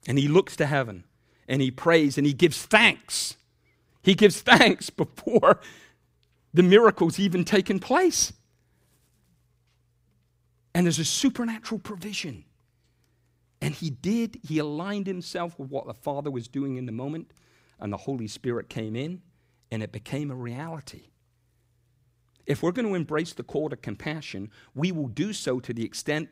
and he looks to heaven and he prays and he gives thanks he gives thanks before the miracles even taken place and there's a supernatural provision and he did, he aligned himself with what the Father was doing in the moment, and the Holy Spirit came in, and it became a reality. If we're going to embrace the call to compassion, we will do so to the extent